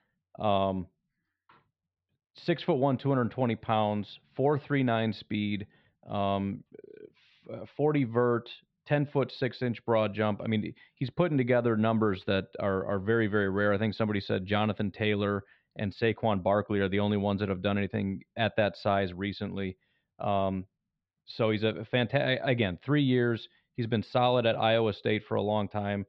um, foot one, two hundred twenty pounds, four three nine speed, um, forty vert. 10 foot, six inch broad jump. I mean, he's putting together numbers that are, are very, very rare. I think somebody said Jonathan Taylor and Saquon Barkley are the only ones that have done anything at that size recently. Um, so he's a fantastic, again, three years. He's been solid at Iowa State for a long time.